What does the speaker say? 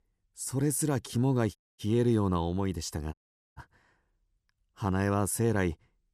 それすら肝が冷えるような思いでしたが花江は生来